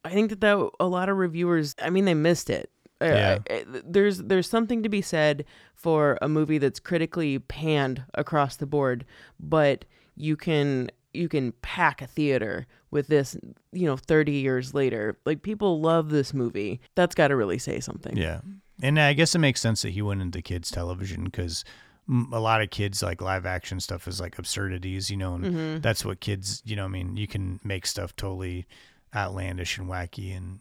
i think that, that a lot of reviewers i mean they missed it yeah. I, I, there's there's something to be said for a movie that's critically panned across the board but you can you can pack a theater with this you know 30 years later like people love this movie that's got to really say something yeah and i guess it makes sense that he went into kids television cuz a lot of kids like live action stuff is like absurdities you know and mm-hmm. that's what kids you know i mean you can make stuff totally outlandish and wacky and